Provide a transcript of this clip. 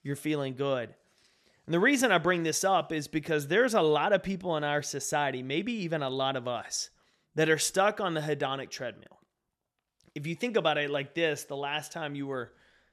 You're feeling good. And the reason I bring this up is because there's a lot of people in our society, maybe even a lot of us, that are stuck on the hedonic treadmill. If you think about it like this the last time you were